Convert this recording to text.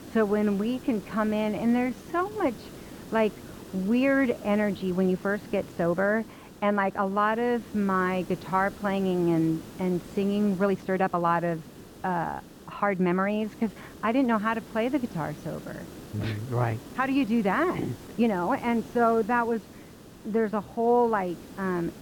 So when we can come in and there's so much like weird energy when you first get sober and like a lot of my guitar playing and, and singing really stirred up a lot of, uh, hard memories cuz i didn't know how to play the guitar sober. Mm-hmm, right. how do you do that? you know, and so that was there's a whole like um